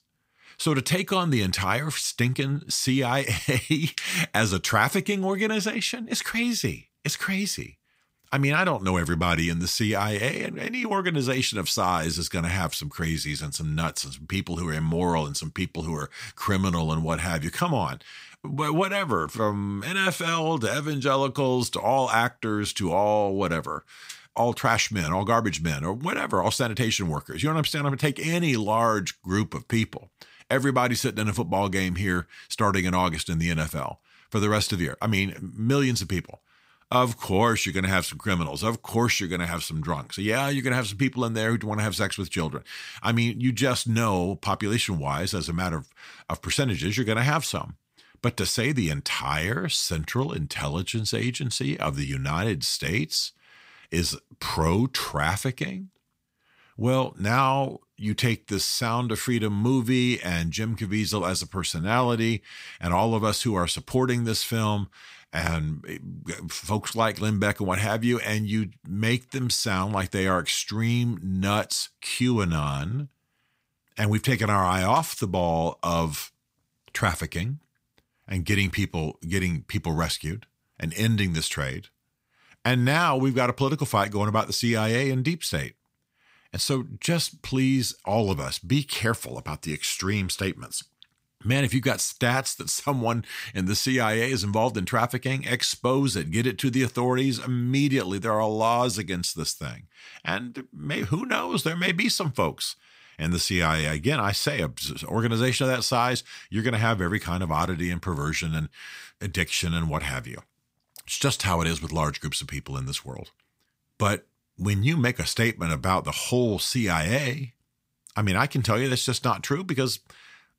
So to take on the entire stinking CIA as a trafficking organization is crazy. It's crazy. I mean, I don't know everybody in the CIA, and any organization of size is going to have some crazies and some nuts and some people who are immoral and some people who are criminal and what have you. Come on, whatever—from NFL to evangelicals to all actors to all whatever, all trash men, all garbage men, or whatever, all sanitation workers—you don't understand. I'm gonna take any large group of people everybody sitting in a football game here starting in august in the nfl for the rest of the year i mean millions of people of course you're going to have some criminals of course you're going to have some drunks yeah you're going to have some people in there who want to have sex with children i mean you just know population wise as a matter of percentages you're going to have some but to say the entire central intelligence agency of the united states is pro-trafficking well, now you take this Sound of Freedom movie and Jim Caviezel as a personality, and all of us who are supporting this film, and folks like Lynn Beck and what have you, and you make them sound like they are extreme nuts, QAnon, and we've taken our eye off the ball of trafficking and getting people getting people rescued and ending this trade, and now we've got a political fight going about the CIA and deep state. And so, just please, all of us, be careful about the extreme statements. Man, if you've got stats that someone in the CIA is involved in trafficking, expose it. Get it to the authorities immediately. There are laws against this thing. And may, who knows? There may be some folks in the CIA. Again, I say, an organization of that size, you're going to have every kind of oddity and perversion and addiction and what have you. It's just how it is with large groups of people in this world. But when you make a statement about the whole CIA, I mean, I can tell you that's just not true because